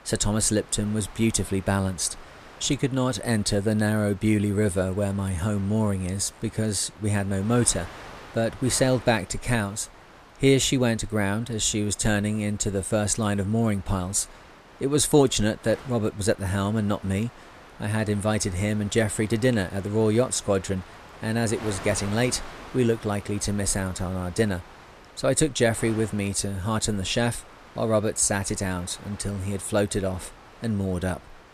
Sir Thomas Lipton was beautifully balanced. She could not enter the narrow Beaulieu River, where my home mooring is, because we had no motor, but we sailed back to Cowes. Here she went aground as she was turning into the first line of mooring piles. It was fortunate that Robert was at the helm and not me. I had invited him and Geoffrey to dinner at the Royal Yacht Squadron, and as it was getting late, we looked likely to miss out on our dinner. So I took Geoffrey with me to hearten the chef, while Robert sat it out until he had floated off and moored up.